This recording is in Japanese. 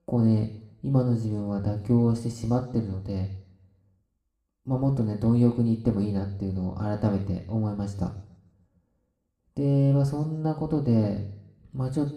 構ね、今の自分は妥協をしてしまってるので、まあもっとね、貪欲に行ってもいいなっていうのを改めて思いました。では、そんなことで、まあちょっ